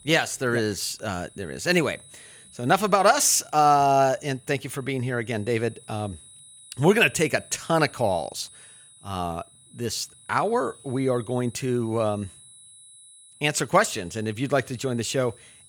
Yes, there yep. is. Uh, there is. Anyway, so enough about us. Uh, and thank you for being here again, David. Um, we're going to take a ton of calls. Uh, this hour, we are going to um, answer questions. And if you'd like to join the show,